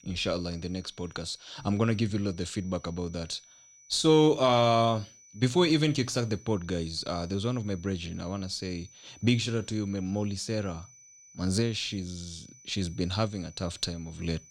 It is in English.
inshallah, in the next podcast. I'm going to give you a lot of the feedback about that. So, uh, before I even kickstart the pod, guys, uh, there's one of my brethren, I want to say, big shout sure out to you, Molly Sarah. Manze, she's, she's been having a tough time of late.